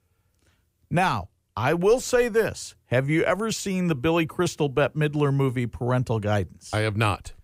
Now, I will say this Have you ever seen the Billy Crystal Bette Midler movie Parental Guidance? I have not.